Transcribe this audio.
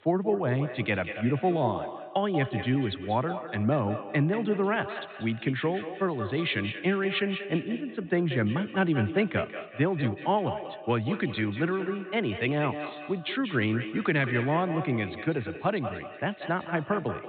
way to get a beautiful lawn. All you have to do is water and mow, and they'll do the rest: weed control, fertilization, aeration, and even some things you might not even think of. They'll do all of it, while you can do literally anything else. With True Green, you can have your lawn looking as good as a putting green. That's not hyperbole.